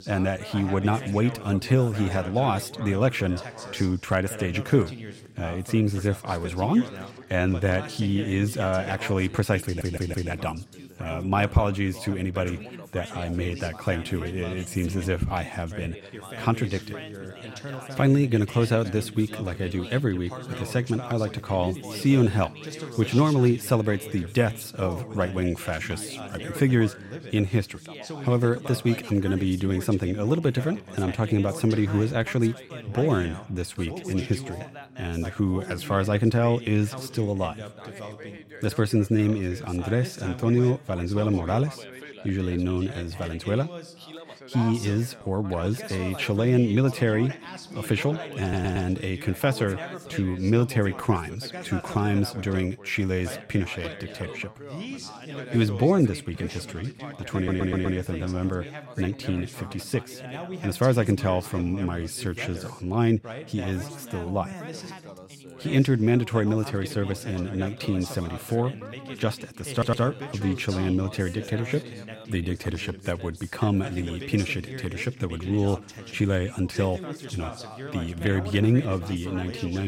and that he would not wait until he had lost the election to try to stage a coup. Uh, it seems as if I was wrong and that he is uh, actually precisely that dumb. Uh, my apologies to anybody that I made that claim to. It, it seems as if I have been contradicted. Finally, going to close out this week, like I do every week, with a segment I like to call See You in Hell, which normally celebrates the deaths of right wing fascists, right wing figures in history. However, this week I'm going to be doing something a little bit different, and I'm talking about somebody who is actually born this week in history and who as far as I can tell is still alive. This person's name is Andrés Antonio Valenzuela Morales, usually known as Valenzuela. He is or was a Chilean military official and a confessor to military crimes, to crimes during Chile's Pinochet dictatorship. He was born this week in history. The twentieth of November, nineteen fifty-six, and as far as I can tell from my searches online, he is still alive. He entered mandatory military service in nineteen seventy-four, just at the start of the Chilean military dictatorship, the dictatorship that would become the Pinochet dictatorship that would rule Chile until you know the very beginning of the nineteen